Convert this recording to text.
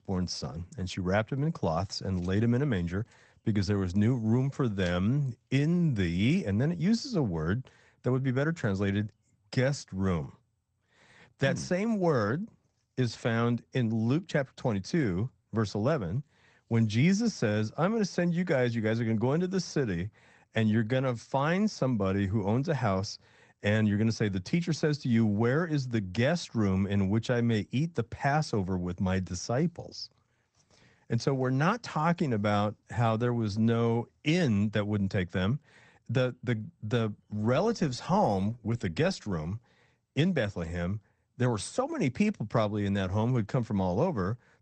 son, and she wrapped him in cloths and laid him in a manger because there was new room for them in the, and then it uses a word that would be better translated, guest room. That mm-hmm. same word is found in Luke chapter 22, verse 11, when Jesus says, I'm going to send you guys, you guys are going to go into the city and you're going to find somebody who owns a house and you're going to say, The teacher says to you, Where is the guest room in which I may eat the Passover with my disciples? And so we're not talking about how there was no inn that wouldn't take them. The, the, the relatives home with the guest room in Bethlehem. There were so many people probably in that home who had come from all over